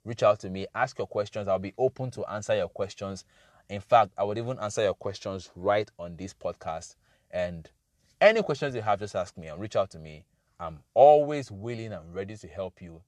Reach out to me, ask your questions. I'll be open to answer your questions. In fact, I would even answer your questions right on this podcast. And any questions you have, just ask me and reach out to me. I'm always willing and ready to help you